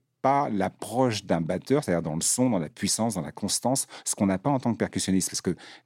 pas l'approche d'un batteur, c'est-à-dire dans le son, dans la puissance, dans la constance, ce qu'on n'a pas en tant que percussionniste, parce que